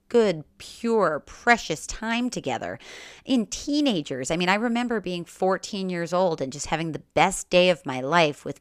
good, pure, precious time together. In teenagers, I mean, I remember being 14 years old and just having the best day of my life